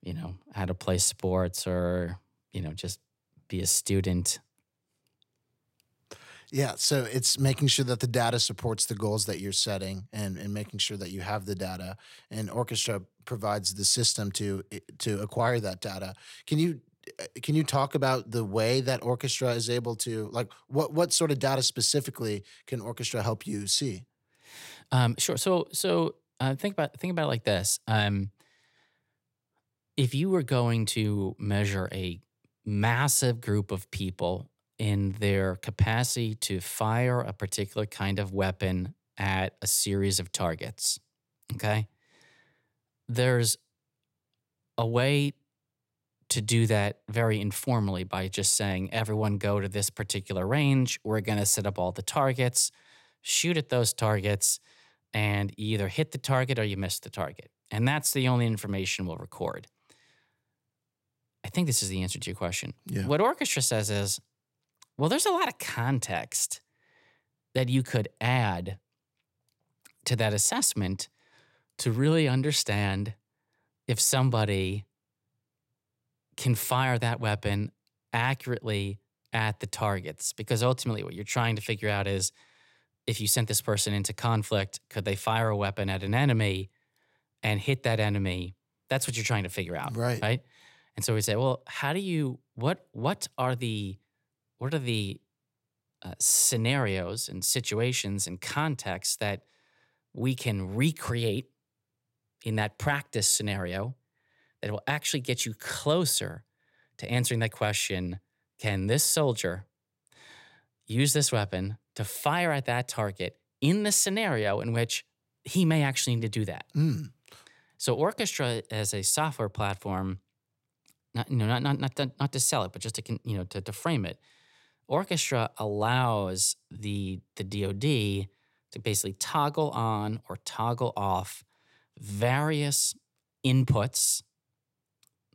you know how to play sports or you know just be a student, yeah, so it's making sure that the data supports the goals that you're setting and and making sure that you have the data and orchestra provides the system to to acquire that data can you can you talk about the way that orchestra is able to like what what sort of data specifically can orchestra help you see? Um, sure. So, so uh, think about think about it like this: um, If you were going to measure a massive group of people in their capacity to fire a particular kind of weapon at a series of targets, okay? There's a way to do that very informally by just saying, "Everyone, go to this particular range. We're going to set up all the targets. Shoot at those targets." and either hit the target or you miss the target and that's the only information we'll record i think this is the answer to your question yeah. what orchestra says is well there's a lot of context that you could add to that assessment to really understand if somebody can fire that weapon accurately at the targets because ultimately what you're trying to figure out is if you sent this person into conflict, could they fire a weapon at an enemy and hit that enemy? That's what you're trying to figure out, right? right? And so we say, well, how do you? What what are the what are the uh, scenarios and situations and contexts that we can recreate in that practice scenario that will actually get you closer to answering that question? Can this soldier use this weapon? To fire at that target in the scenario in which he may actually need to do that. Mm. So Orchestra as a software platform, not, you know, not, not, not, to, not to sell it, but just to you know to, to frame it. Orchestra allows the, the DoD to basically toggle on or toggle off various inputs.